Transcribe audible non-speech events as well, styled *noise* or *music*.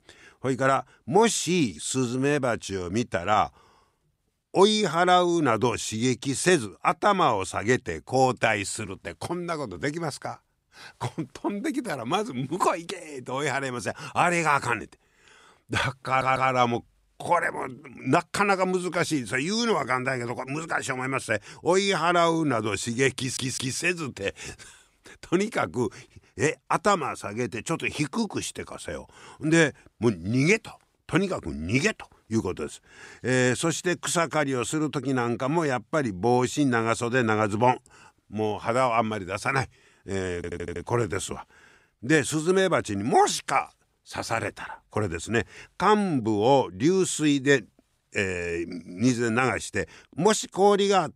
いほいから、もしスズメバチを見たら、追い払うなど刺激せず、頭を下げて交代するって、こんなことできますか飛んできたら、まず向こう行けと追い払います。あれがあかんねって。だからもうこれもなかなか難しいです言うのは分かんないけどこれ難しい思いますね追い払うなど刺激せずって *laughs* とにかくえ頭下げてちょっと低くしてかせようでもう逃げととにかく逃げということです、えー、そして草刈りをする時なんかもやっぱり帽子長袖長ズボンもう肌をあんまり出さない、えー、これですわでスズメバチにもしか刺されたらこれですね幹部を流水でえー、水で流してもし氷があ